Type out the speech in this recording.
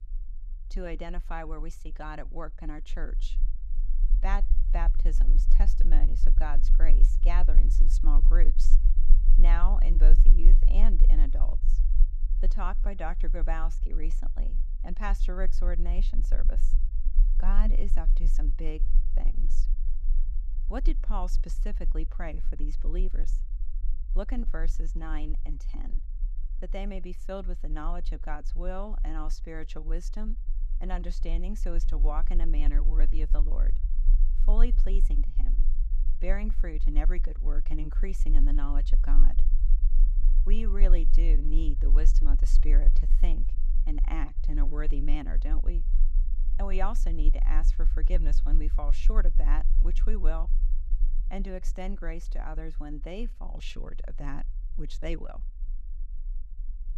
to identify where we see God at work in our church. Bad Baptisms, testimonies of God's grace, gatherings in small groups, now in both the youth and in adults, the talk by Dr. Grabowski recently, and Pastor Rick's ordination service. God is up to some big things. What did Paul specifically pray for these believers? Look in verses 9 and 10 that they may be filled with the knowledge of God's will and all spiritual wisdom and understanding so as to walk in a manner worthy of the Lord. Fully pleasing to him, bearing fruit in every good work and increasing in the knowledge of God. We really do need the wisdom of the Spirit to think and act in a worthy manner, don't we? And we also need to ask for forgiveness when we fall short of that which we will, and to extend grace to others when they fall short of that which they will.